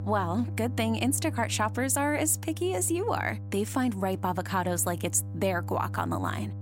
Well, good thing Instacart shoppers are as picky as you are. They find ripe avocados like it's their guac on the line.